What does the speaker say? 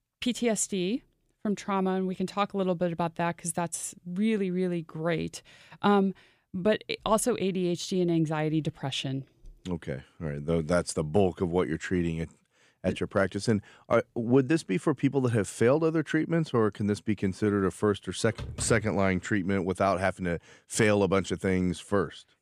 PTSD from trauma, and we can talk a little bit about that because that's really, really great. Um, but also ADHD and anxiety, depression. Okay, all right. Though that's the bulk of what you're treating it. At your practice, and are, would this be for people that have failed other treatments, or can this be considered a first or second second line treatment without having to fail a bunch of things first?